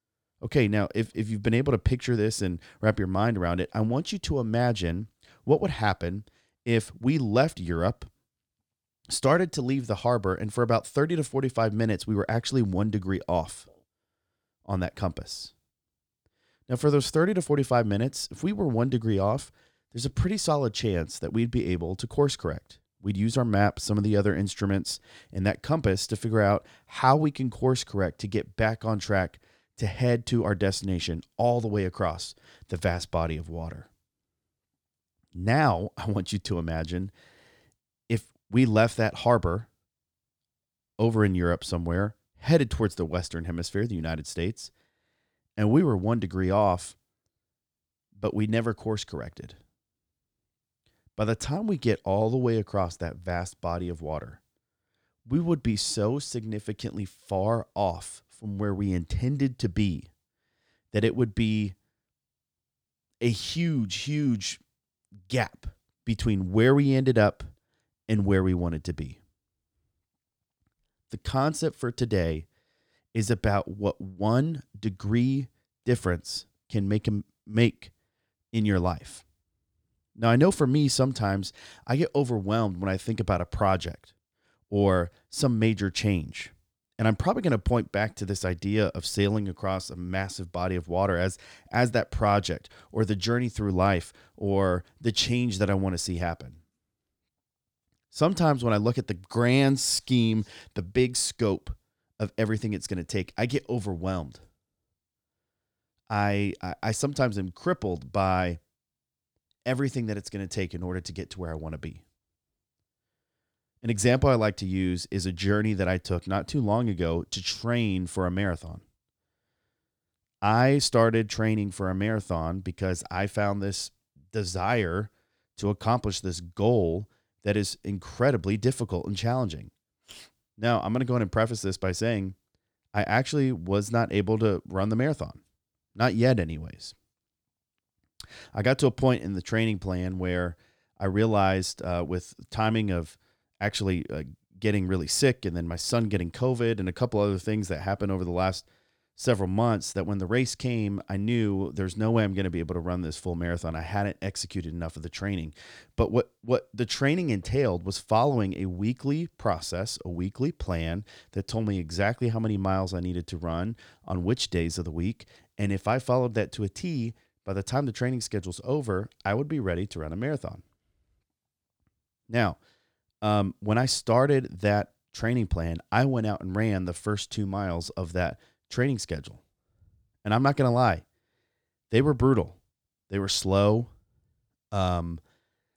Okay, now if, if you've been able to picture this and wrap your mind around it, I want you to imagine what would happen if we left Europe. Started to leave the harbor, and for about 30 to 45 minutes, we were actually one degree off on that compass. Now, for those 30 to 45 minutes, if we were one degree off, there's a pretty solid chance that we'd be able to course correct. We'd use our map, some of the other instruments, and that compass to figure out how we can course correct to get back on track to head to our destination all the way across the vast body of water. Now, I want you to imagine. We left that harbor over in Europe somewhere, headed towards the Western Hemisphere, the United States, and we were one degree off, but we never course corrected. By the time we get all the way across that vast body of water, we would be so significantly far off from where we intended to be that it would be a huge, huge gap between where we ended up. And where we want it to be. The concept for today is about what one degree difference can make in your life. Now, I know for me, sometimes I get overwhelmed when I think about a project or some major change. And I'm probably going to point back to this idea of sailing across a massive body of water as, as that project or the journey through life or the change that I want to see happen. Sometimes, when I look at the grand scheme, the big scope of everything it's going to take, I get overwhelmed. I, I sometimes am crippled by everything that it's going to take in order to get to where I want to be. An example I like to use is a journey that I took not too long ago to train for a marathon. I started training for a marathon because I found this desire to accomplish this goal. That is incredibly difficult and challenging. Now, I'm gonna go ahead and preface this by saying I actually was not able to run the marathon, not yet, anyways. I got to a point in the training plan where I realized uh, with the timing of actually uh, getting really sick and then my son getting COVID and a couple other things that happened over the last. Several months that when the race came, I knew there's no way I'm going to be able to run this full marathon. I hadn't executed enough of the training, but what what the training entailed was following a weekly process, a weekly plan that told me exactly how many miles I needed to run on which days of the week, and if I followed that to a T, by the time the training schedule's over, I would be ready to run a marathon. Now, um, when I started that training plan, I went out and ran the first two miles of that training schedule. And I'm not going to lie. They were brutal. They were slow. Um